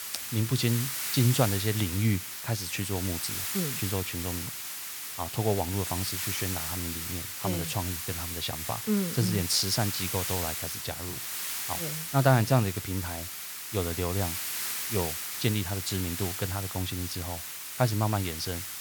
名不惊、金钻的一些领域开始去做募资，嗯，去做群众啊，透过网络的方式去宣达他们的理念、他们的创意跟他们的想法，嗯,嗯，這是连慈善机构都来开始加入。好，那当然这样的一个平台有了流量，有建立它的知名度跟它的公信力之后，开始慢慢衍生